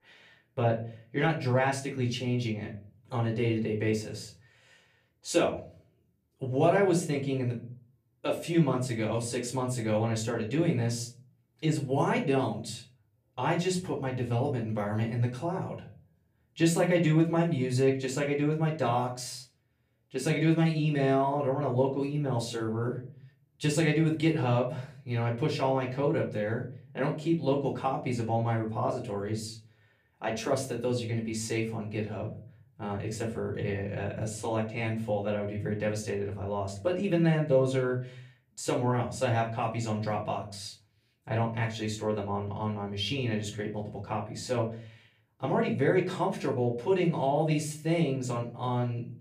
But you're not drastically changing it on a day-to-day basis. So what I was thinking in the, a few months ago, six months ago, when I started doing this, is why don't I just put my development environment in the cloud? just like I do with my music, just like I do with my docs, just like I do with my email, I don't run a local email server, just like I do with GitHub. you know, I push all my code up there. I don't keep local copies of all my repositories. I trust that those are going to be safe on GitHub, uh, except for a, a, a select handful that I would be very devastated if I lost. But even then those are somewhere else. I have copies on Dropbox. I don't actually store them on on my machine. I just create multiple copies. So I'm already very comfortable putting all these things on on